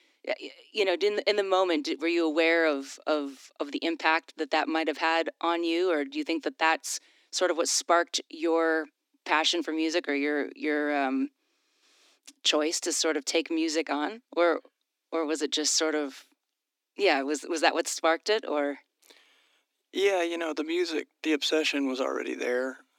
you know did in the moment were you aware of of of the impact that that might have had on you or do you think that that's sort of what sparked your passion for music or your your um choice to sort of take music on or or was it just sort of yeah was was that what sparked it or yeah you know the music the obsession was already there